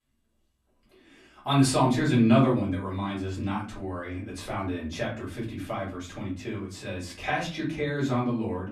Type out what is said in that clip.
on the psalms here's another one that reminds us not to worry that's found in chapter 55 verse 22 it says cast your cares on the lord